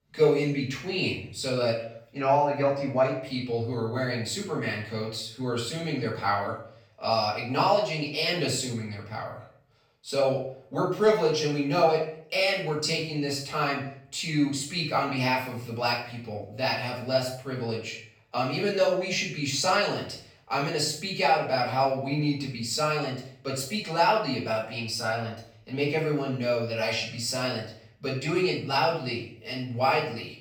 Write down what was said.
go in between so that. You know, all the guilty white people who are wearing Superman coats who are assuming their power, uh, acknowledging and assuming their power. So we're privileged and we know it, and we're taking this time to speak on behalf of the black people that have less privilege. Um, even though we should be silent, I'm gonna speak out about how we need to be silent, but speak loudly about being silent and make everyone know that I should be silent, but doing it loudly and widely.